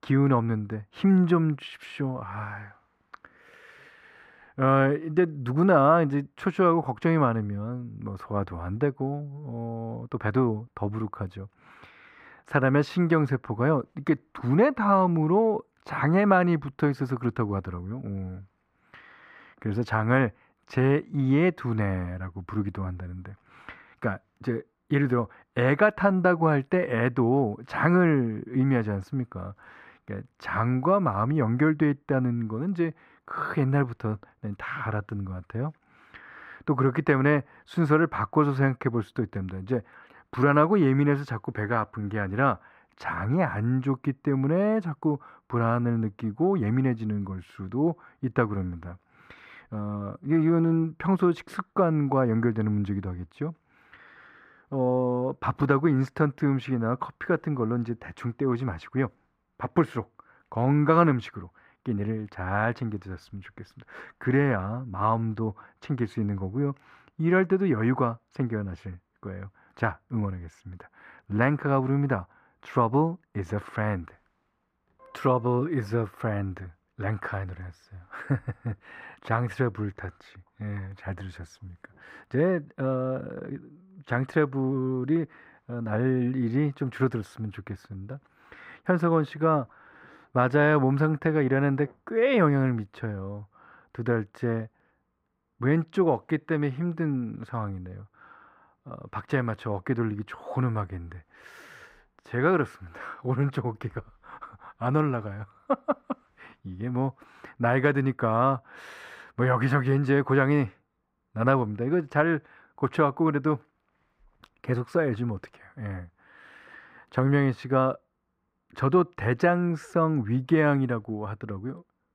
기운 없는데 힘좀 주십시오. 아유. 어, 이제 누구나 이제 초조하고 걱정이 많으면, 뭐, 소화도 안 되고, 어, 또 배도 더부룩하죠. 사람의 신경세포가요, 이게 두뇌 다음으로 장에 많이 붙어 있어서 그렇다고 하더라고요. 어. 그래서 장을 제2의 두뇌라고 부르기도 한다는데. 그러니까, 이제, 예를 들어, 애가 탄다고 할때 애도 장을 의미하지 않습니까? 장과 마음이 연결되어 있다는 것은 이제 그 옛날부터는 다 알았던 것 같아요. 또 그렇기 때문에 순서를 바꿔서 생각해 볼 수도 있답니다. 이제 불안하고 예민해서 자꾸 배가 아픈 게 아니라 장이 안 좋기 때문에 자꾸 불안을 느끼고 예민해지는 걸 수도 있다고 합니다. 어, 이거는 평소 식습관과 연결되는 문제기도 이 하겠죠. 어, 바쁘다고 인스턴트 음식이나 커피 같은 걸로 이제 대충 때우지 마시고요. 바쁠수록 건강한 음식으로 끼니를 잘 챙겨 드셨으면 좋겠습니다. 그래야 마음도 챙길 수 있는 거고요. 일할 때도 여유가 생겨나실 거예요. 자, 응원하겠습니다. 랭카가 부릅니다. Trouble is a friend. Trouble is a friend. 랭카의 노래였어요. 장트래블 터치. 예, 네, 잘 들으셨습니까? 제, 어, 장트래블이 날 일이 좀 줄어들었으면 좋겠습니다. 현석원 씨가 맞아야 몸 상태가 이하는데꽤 영향을 미쳐요. 두 달째 왼쪽 어깨 때문에 힘든 상황이네요. 어, 박자에 맞춰 어깨 돌리기 좋은 음악인데. 제가 그렇습니다. 오른쪽 어깨가. 안 올라가요. 이게 뭐, 나이가 드니까 뭐 여기저기 이제 고장이 나나 봅니다. 이거 잘 고쳐갖고 그래도. 계속 쌓여 지면어떡 뭐 해요? 예. 정명희 씨가 저도 대장성 위궤양이라고 하더라고요.